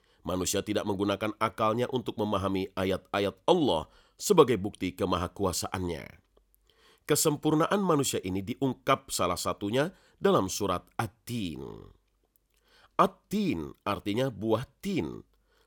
Manusia tidak menggunakan akalnya untuk memahami ayat-ayat Allah sebagai bukti kemahakuasaannya. Kesempurnaan manusia ini diungkap salah satunya dalam surat Atin. At Atin artinya buah tin.